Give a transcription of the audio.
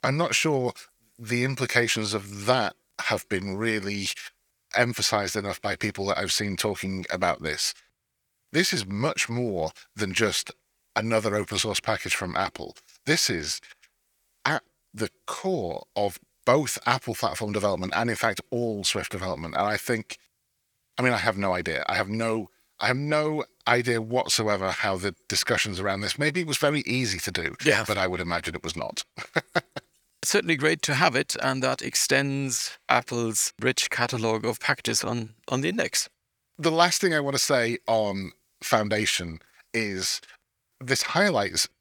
I'm not sure the implications of that have been really emphasized enough by people that I've seen talking about this. This is much more than just another open source package from Apple. This is at the core of both Apple platform development and, in fact, all Swift development. And I think. I mean I have no idea. I have no I have no idea whatsoever how the discussions around this maybe it was very easy to do. Yeah. But I would imagine it was not. it's certainly great to have it and that extends Apple's rich catalogue of packages on, on the index. The last thing I wanna say on foundation is this highlights